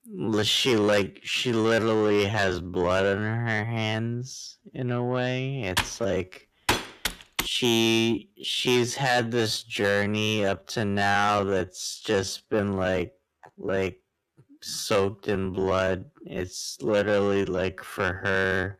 she like, she literally has blood on her hands in a way. It's like, she she's had this journey up to now that's just been like like soaked in blood it's literally like for her